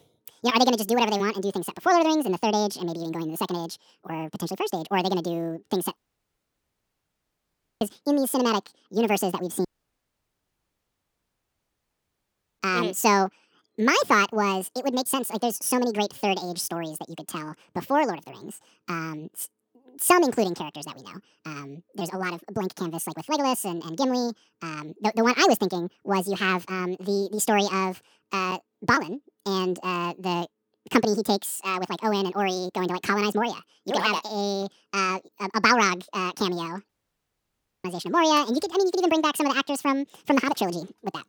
you know, are they going to just do whatever they want and do things set before Lord of the Rings in the Third Age, and maybe even going into the Second Age, or potentially First Age, or are they going to do things set Because in these cinematic universes that we've seen, mm-hmm. so my thought was it would make sense. Like, there's so many great third age stories that you could tell before Lord of the Rings, um, s- some including characters that we know. Um, there's a lot of blank canvas, like with Legolas and and Gimli. Um, the, the one I was thinking was you have um, the the story of uh, Balin and uh, the company he takes uh, with like Owen and Ori going to like colonize Moria. You Ooh, could like have that. a uh, a Balrog uh, cameo. colonization of moria and you could i mean you could even bring back some of the actors from from the hobbit trilogy with that